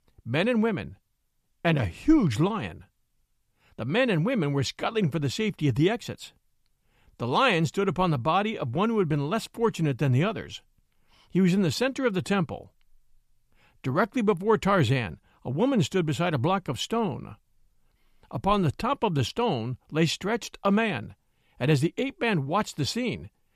and women, and a huge lion. The men and women were scuttling for the safety of the exits. The lion stood upon the body of one who had been less fortunate than the others. He was in the center of the temple. Directly before Tarzan, a woman stood beside a block of stone. Upon the top of the stone lay stretched a man, and as the ape-man watched the scene,